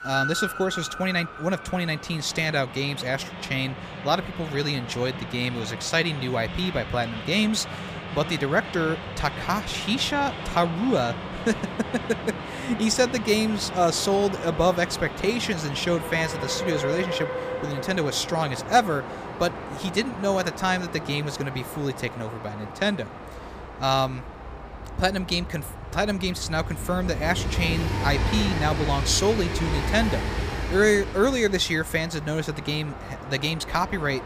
Um, this, of course, was is one of 2019 standout games, Astral Chain. A lot of people really enjoyed the game. It was exciting new IP by Platinum Games, but the director, Takahisha Tarua, he said the games uh, sold above expectations and showed fans that the studio's relationship with Nintendo was strong as ever. But he didn't know at the time that the game was going to be fully taken over by Nintendo. Um, Platinum Game conf- Platinum Games has now confirmed that Ash Chain IP now belongs solely to Nintendo. E- earlier this year, fans had noticed that the game the game's copyright